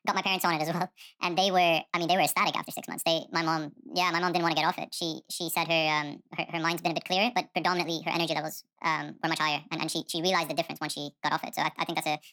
got my parents on it as well, and they were I mean they were ecstatic after six months. They my mom. Yeah, my mom didn't want to get off it. She she said her um, her her mind's been a bit clearer, but predominantly her energy levels um, were much higher, and and she she realized the difference once she got off it. So I I think that's a